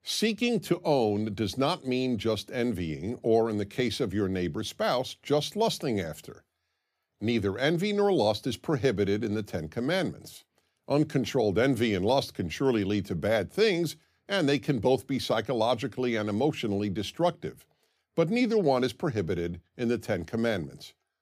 Seeking to own does not mean just envying, or in the case of your neighbor's spouse, just lusting after. Neither envy nor lust is prohibited in the Ten Commandments. Uncontrolled envy and lust can surely lead to bad things, and they can both be psychologically and emotionally destructive but neither one is prohibited in the 10 commandments